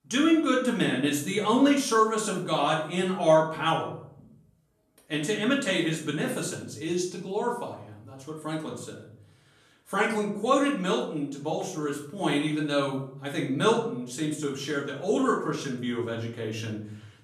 Doing good to men is the only service of God in our power, and to imitate his beneficence is to glorify him. That's what Franklin said. Franklin quoted Milton to bolster his point, even though I think Milton seems to have shared the older Christian view of education